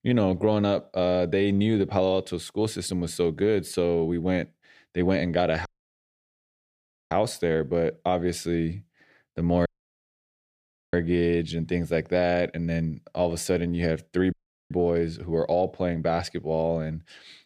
You know, growing up, uh, they knew the Palo Alto school system was so good. So we went, they went and got a house there, but obviously the mortgage and things like that. And then all of a sudden you have three boys who are all playing basketball and